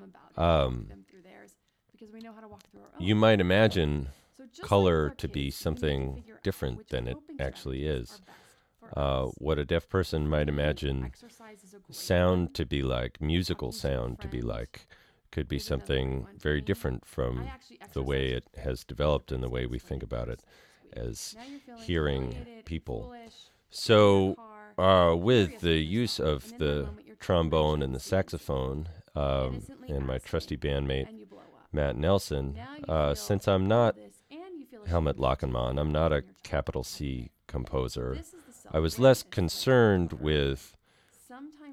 um, you might imagine color to be something different than it actually is uh what a deaf person might imagine sound to be like musical sound to be like could be something very different from the way it has developed and the way we think about it as hearing people. So, uh, with the use of the trombone and the saxophone, um, and my trusty bandmate, Matt Nelson, uh, since I'm not Helmut Lachenmann, I'm not a capital C composer, I was less concerned with